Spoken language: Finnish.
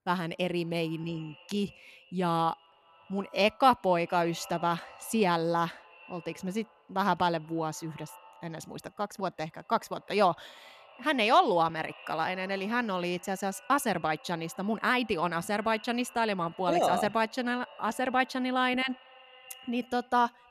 vähän eri meininki. Ja mun eka poikaystävä siellä, oltiinko me sitten vähän päälle vuosi yhdessä, enää muista, kaksi vuotta ehkä, kaksi vuotta, joo hän ei ollut amerikkalainen, eli hän oli itse asiassa Azerbaijanista. Mun äiti on Azerbaijanista, eli mä oon puoliksi no, Azerbaijanilainen. Niin tota,